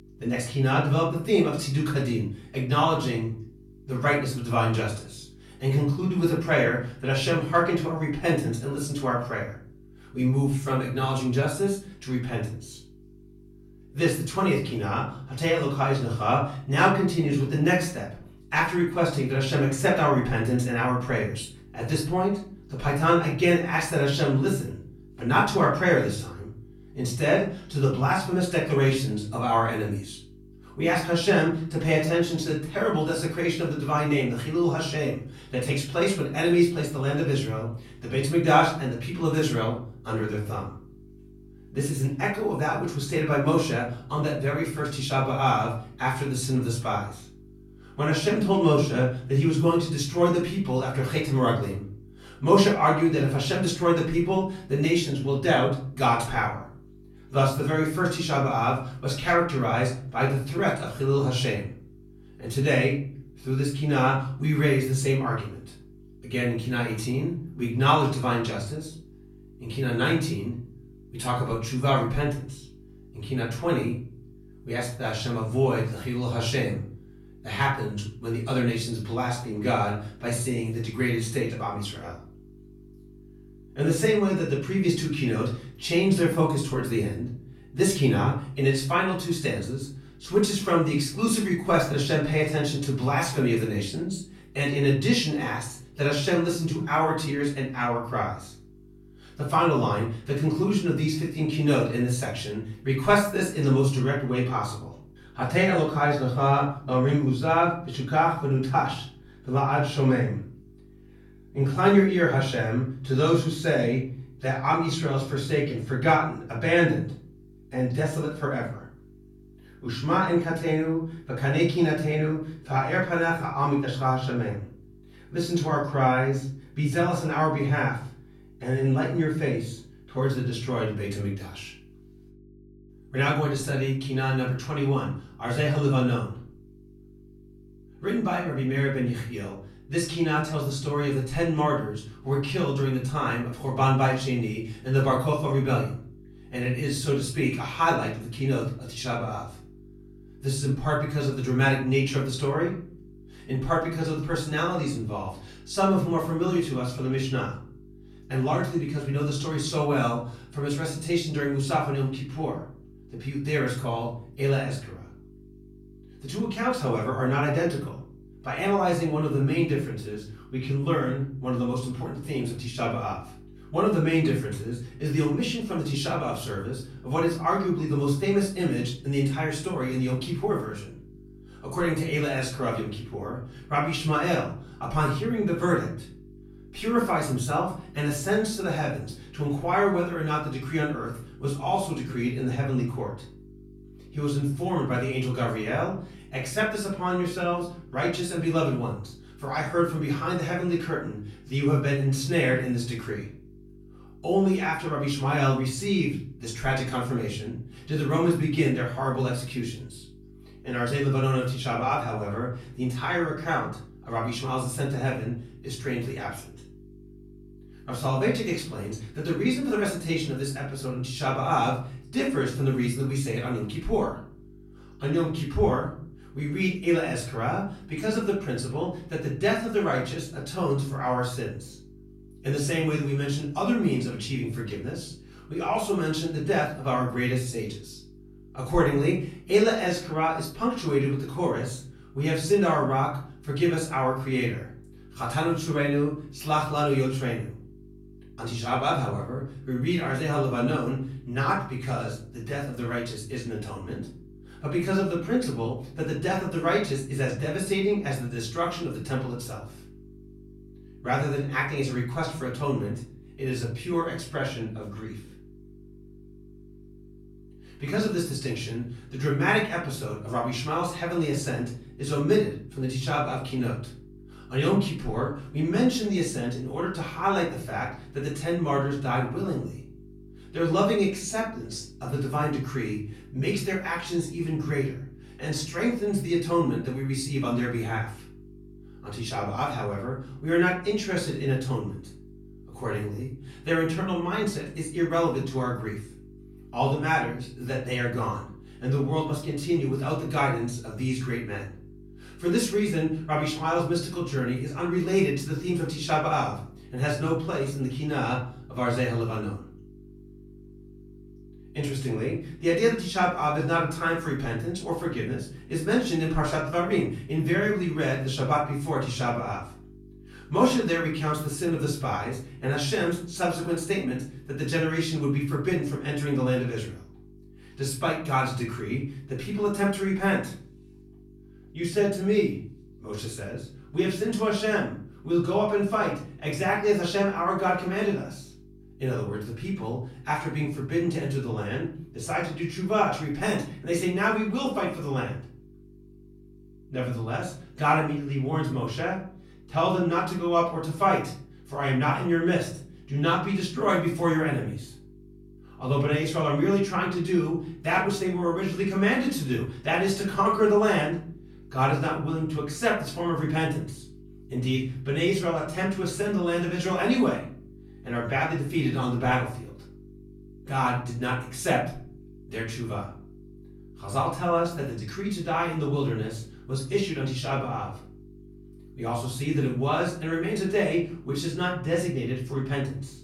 The next kina developed the theme of tzedukadin, acknowledging the rightness of divine justice, and concluded with a prayer that Hashem hearken to our repentance and listen to our prayer. We moved from acknowledging justice to repentance. This, the twentieth kina, hata'elokai Necha, now continues with the next step. After requesting that Hashem accept our repentance and our prayers. At this point, the Paitan again asks that Hashem listen, but not to our prayer this time. Instead, to the blasphemous declarations of our enemies. We ask Hashem to pay attention to the terrible desecration of the divine name, the Chilul Hashem, that takes place when enemies place the land of Israel, the Beit HaMikdash, and the people of Israel under their thumb. This is an echo of that which was stated by Moshe on that very first Tisha B'Av, after the sin of the spies. When Hashem told Moshe that he was going to destroy the people after Khaitamuraim, Moshe argued that if Hashem destroyed the people, the nations will doubt God's power. Thus, the very first Hishabav was characterized by the threat of Chilul Hashem. And today, through this Kinah, we raise the same argument. Again, in Kinah 18, we acknowledge divine justice. In Kinah 19, we talk about tshuva, repentance. In Kinah 20, we ask that Hashem avoid the Chilul Hashem that happens when the other nations blaspheme god by seeing the degraded state of Am amisrael. in the same way that the previous two keynote change their focus towards the end, this kinah, in its final two stanzas switches from the exclusive request that hashem pay attention to blasphemy of the nations, and in addition asks that hashem listen to our tears and our cries. the final line, the conclusion of these 15 keynote in this section, requests this in the most direct way possible. Incline your ear, Hashem, to those who say that Am Yisrael is forsaken, forgotten, abandoned, and desolate forever. Ushma Listen to our cries, be zealous on our behalf, and enlighten your face towards the destroyed Beit Mikdash. We're now going to study Kina number 21, Arzei HaLiv Unknown. Written by Rabbi Meir ben Yechiel. this Kinah tells the story of the ten martyrs who were killed during the time of Horban Bait cheni and the Bar Kokhba Rebellion, and it is, so to speak, a highlight of the Kinoth of This is in part because of the dramatic nature of the story, in part because of the personalities involved, some of whom are familiar to us from the Mishnah, and largely because we know the story so well from its recitation during Musaf on Yom Kippur. The pew there is called Ela Eskara. The two accounts, however, are not identical. By analyzing one of the main differences, we can learn one of the most important themes of Tisha B'Av. One of the main differences is the omission from the Tisha B'Av service of what is arguably the most famous image in the entire story in the Yom Kippur version. According to Ela Eskara of Yom Kippur, Rabbi Ishmael, upon hearing the verdict... Purifies himself and ascends to the heavens to inquire whether or not the decree on earth was also decreed in the heavenly court. He was informed by the angel Gabriel, "Accept this upon yourselves, righteous and beloved ones, for I heard from behind the heavenly curtain that you have been ensnared in this decree." Only after Rabbi Shmuel received this tragic confirmation did the Romans begin their horrible executions. In Arzelvanon of Tishabab, however, the entire account. Of Rabbi Ishmael's ascent to heaven is strangely absent. Rav Soloveitchik explains that the reason for the recitation of this episode in Tisha B'Av differs from the reason that we say it on Yom Kippur. On Yom Kippur, we read Ela Ezkara because of the principle that the death of the righteous atones for our sins. In the same way that we mention other means of achieving forgiveness, we also mention the death of our greatest sages. Accordingly, Ela Ezkara is punctuated with the chorus We have sinned our rock forgive us our creator, khatanu turenu slahlanu yotrenu. on tishabav, however, we read arzahal lavenon, not because the death of the righteous is an atonement, but because of the principle that the death of the righteous is as devastating as the destruction of the temple itself. rather than acting as a request for atonement, it is a pure expression of grief. Because of this distinction, the dramatic episode of Rabbi Shmuel's heavenly ascent is omitted from the tishab of Kinot. On Yom Kippur, we mention the ascent in order to highlight the fact that the 10 martyrs died willingly. Their loving acceptance of a divine decree makes their actions even greater and strengthens the atonement that we receive on their behalf. On B'Av, however, we are not interested in atonement. Accordingly, their internal mindset is irrelevant to our grief. All that matters is that they are gone and the world must continue without the guidance of these great men. For this reason, Rabbi Shmuel's mystical journey is unrelated to the themes of Tisha B'Av, and has no place in the Kinah of Arzei HaLevanon. Interestingly, the idea that Tisha B'Av is not a time for repentance or forgiveness is mentioned in Parshat varim invariably read the Shabbat before Tisha B'Av. Moshe there recounts the sin of the spies and Hashem's subsequent statement that the generation would be forbidden from entering the land of Israel. Despite God's decree, the people attempt to repent. You said to me, Moshe says, We have sinned to Hashem. We'll go up and fight, exactly as Hashem our God commanded us. In other words, the people, after being forbidden to enter the land, decide to do tchuva, to repent, and they say, Now we will fight for the land. Nevertheless, God immediately warns Moshe. Tell them not to go up or to fight, for I am not in your midst, do not be destroyed before your enemies. Although Bnei Israel are merely trying to do that which they were originally commanded to do, that is to conquer the land, God is not willing to accept this form of repentance. Indeed, Bnei Israel attempt to ascend the land of Israel anyway, and are badly defeated on the battlefield. God did not accept their tshuva. Chazal tell us that the decree to die in the wilderness was issued on Tishab'av. We also see that it was and remains a day which is not designated for repentance.